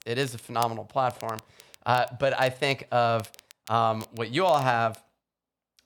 it is a phenomenal platform. Uh, but I think of um, what you all have,